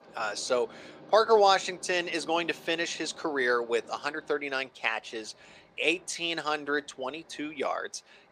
Uh, so Parker Washington is going to finish his career with 139 catches, 1,822 yards,